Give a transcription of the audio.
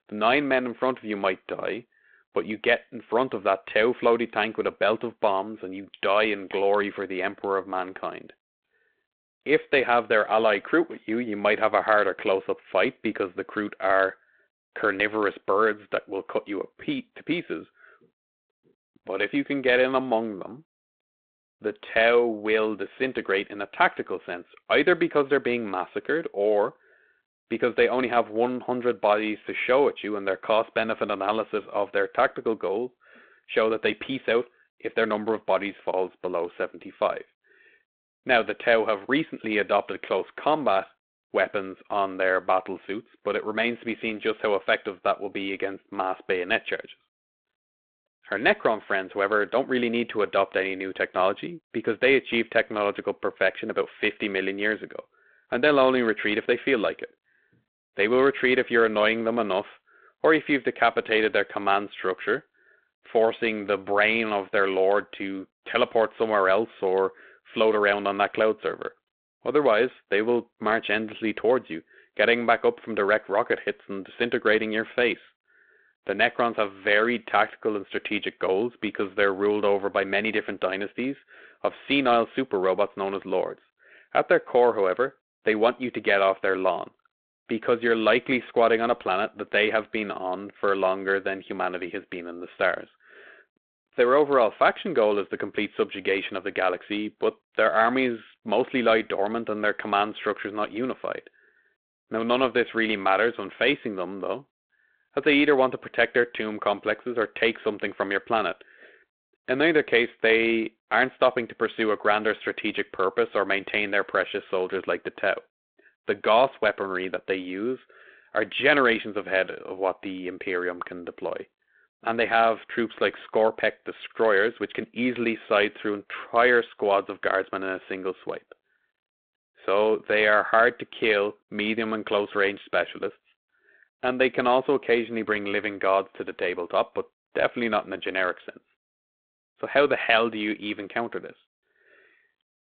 The nine men in front of you might die, but you get in front of that tail floaty tank with a belt of bombs and you die in glory for the Emperor of Mankind. If they have their ally crew with you, you might have a harder close up fight because the crew are carnivorous birds that will cut you a pe- to pieces but if you can get in among them the tao will disintegrate in a tactical sense either because they're being massacred or because they only have 100 bodies to show at you and their cost-benefit analysis of their tactical goals show that they piece out if their number of bodies falls below 75 now the tao have recently adopted close combat Weapons on their battle suits, but it remains to be seen just how effective that will be against mass bayonet charges. Her Necron friends, however, don't really need to adopt any new technology, because they achieved technological perfection about 50 million years ago, and they'll only retreat if they feel like it. They will retreat if you're annoying them enough, or if you've decapitated their command structure, forcing the brain of their lord to teleport somewhere else or float around on that cloud server. Otherwise, they will march endlessly towards you, getting back up from direct rocket hits and disintegrating your face. The Necrons have varied tactical and strategic goals because they're ruled over by many different dynasties of senile super robots known as lords. At their core, however, they want you to get off their lawn because you're likely squatting on a planet that they have been on for longer than humanity has been in the stars their overall faction goal is the complete subjugation of the galaxy but their armies mostly lie dormant and their command structures not unified now none of this really matters when facing them though as they either want to protect their tomb complexes or take something from your planet in either case they aren't stopping to pursue a grander strategic purpose or maintain their precious soldiers like the tau the gauss weaponry that they use are generations ahead of what the imperium can deploy and they have troops like Scorpec Destroyers, which can easily side through entire squads of guardsmen in a single swipe. So they are hard to kill, medium and close range specialists, and they can also occasionally bring living gods to the tabletop, but definitely not in a generic sense. So how the hell do you even counter this?